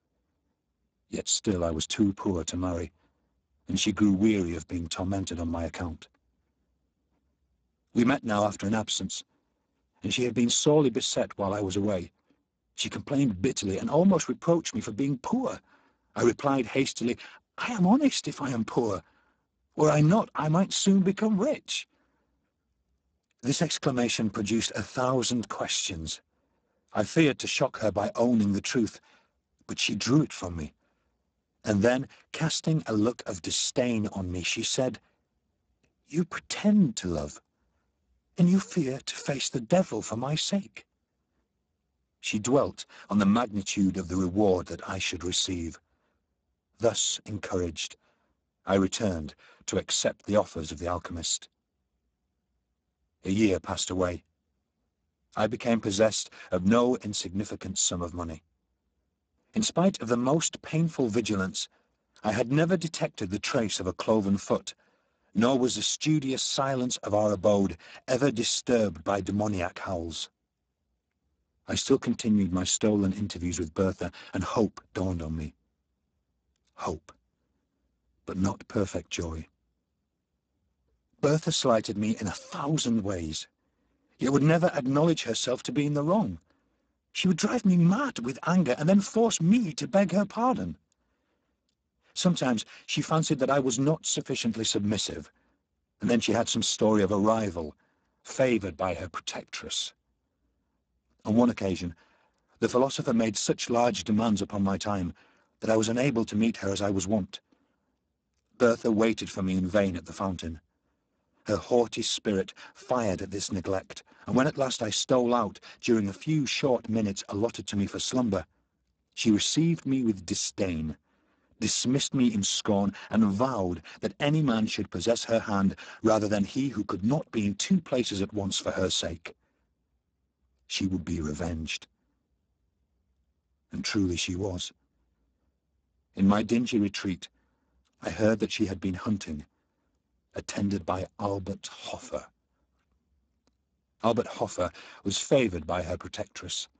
yet still i was too poor to marry and she grew weary of being tormented on my account. We met now after an absence, and she had been sorely beset while I was away. She complained bitterly, and almost reproached me for being poor. I replied hastily, I am honest if I am poor. Were I not, I might soon become rich. This exclamation produced a thousand questions. I feared to shock her by owning the truth, but she drew it from me. And then, casting a look of disdain on me, she said, You pretend to love. And you fear to face the devil for my sake. She dwelt on the magnitude of the reward that I should receive. Thus encouraged, I returned to accept the offers of the alchemist. A year passed away. I became possessed of no insignificant sum of money. In spite of the most painful vigilance, I had never detected the trace of a cloven foot. Nor was the studious silence of our abode ever disturbed by demoniac howls. I still continued my stolen interviews with Bertha, and hope dawned on me. Hope, but not perfect joy. Bertha slighted me in a thousand ways, yet would never acknowledge herself to be in the wrong. She would drive me mad with anger, and then force me to beg her pardon. Sometimes she fancied that I was not sufficiently submissive, and then she had some story of a rival, favoured by her protectress. On one occasion, the philosopher made such large demands upon my time that I was unable to meet her as I was wont. Bertha waited for me in vain at the fountain. Her haughty spirit fired at this neglect, and when at last I stole out during a few short minutes allotted to me for slumber, she received me with disdain. Dismissed me in scorn, and vowed that any man should possess her hand rather than he who could not be in two places at once for her sake. She would be revenged. And truly she was. In my dingy retreat, I heard that she had been hunting, attended by Albert Hoffer. Albert Hoffer was favoured by her protectress,